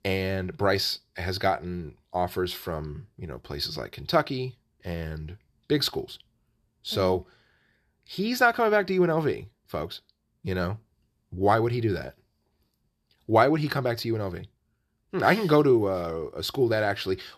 And Bryce has gotten offers from, you know, places like Kentucky and big schools. So mm-hmm. he's not coming back to UNLV, folks. You know, why would he do that? Why would he come back to UNLV? Mm-hmm. I can go to a, a school that actually